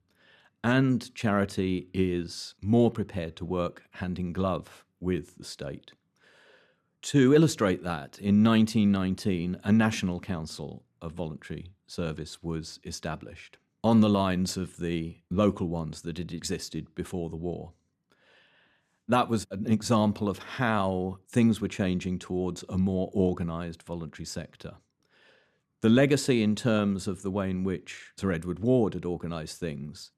and charity is more prepared to work hand in glove with the state. To illustrate that, in 1919, a National Council of Voluntary Service was established on the lines of the local ones that had existed before the war. That was an example of how things were changing towards a more organised voluntary sector. The legacy, in terms of the way in which Sir Edward Ward had organised things,